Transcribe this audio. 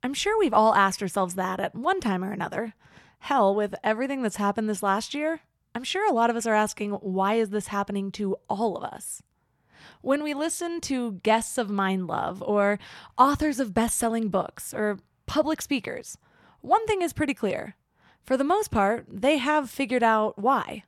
I'm sure we've all asked ourselves that at one time or another. Hell, with everything that's happened this last year, I'm sure a lot of us are asking why is this happening to all of us? When we listen to guests of mine love or authors of best-selling books or public speakers, one thing is pretty clear. For the most part, they have figured out why.